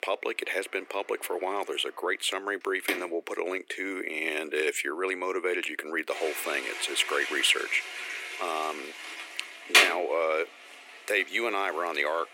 public. It has been public for a while. There's a great summary briefing that we'll put a link to, and if you're really motivated, you can read the whole thing. It's it's great research. Um, now, uh, Dave, you and I were on the arc